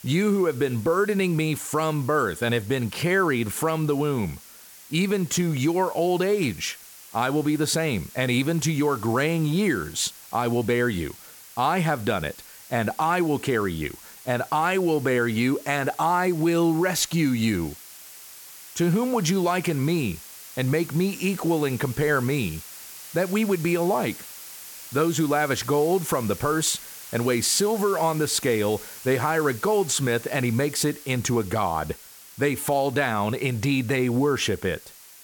you who have been burdening me from birth and have been carried from the womb. Even to your old age, I will be the same, and even to your graying years, I will bear you. I have done it, and I will carry you, and I will bear you, and I will rescue you. To whom would you liken me, and make me equal and compare me, that we would be alike? Those who lavish gold from the purse and weigh silver on the scale, they hire a goldsmith, and he makes it into a god. They fall down, indeed they worship it.